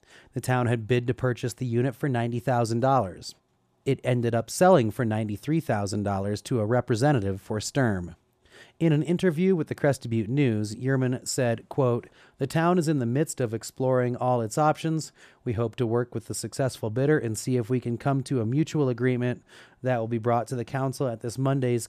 the town had bid to purchase the unit for $90000 it ended up selling for $93000 to a representative for sturm in an interview with the Crested Butte News, Yerman said, quote, The town is in the midst of exploring all its options. We hope to work with the successful bidder and see if we can come to a mutual agreement that will be brought to the council at this Monday's